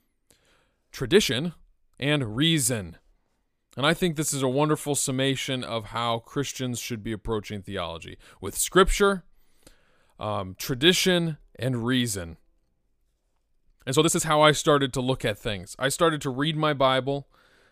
tradition, and reason. And I think this is a wonderful summation of how Christians should be approaching theology with scripture, um, tradition, and reason. And so this is how I started to look at things. I started to read my Bible